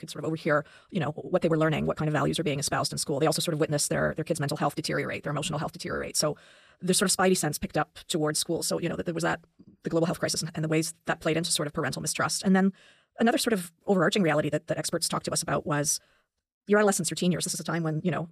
could sort of overhear, you know, what they were learning, what kind of values are being espoused in school. They also sort of witnessed their their kids' mental health deteriorate, their emotional mm-hmm. health deteriorate. So there's sort of spidey sense picked up towards schools. So you know that there was that. The global health crisis and, and the ways that played into sort of parental mistrust. And then another sort of overarching reality that that experts talked to us about was your adolescents, your teen years. This is a time when, you know,